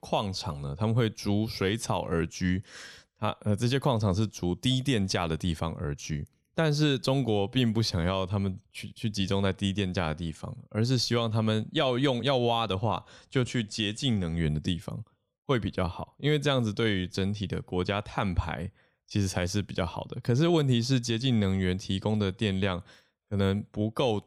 矿场呢，他们会逐水草而居。它呃，这些矿场是逐低电价的地方而居，但是中国并不想要他们去去集中在低电价的地方，而是希望他们要用要挖的话，就去洁净能源的地方会比较好，因为这样子对于整体的国家碳排其实才是比较好的。可是问题是洁净能源提供的电量可能不够